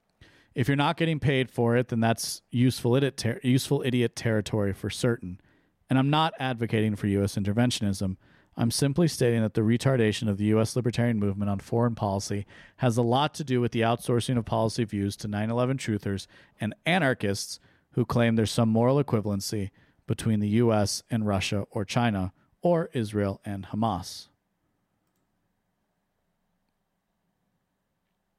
If you're not getting paid for it, then that's useful idiot, ter- useful idiot territory for certain. And I'm not advocating for U.S. interventionism. I'm simply stating that the retardation of the U.S. libertarian movement on foreign policy has a lot to do with the outsourcing of policy views to 9 11 truthers and anarchists who claim there's some moral equivalency between the U.S. and Russia or China or Israel and Hamas.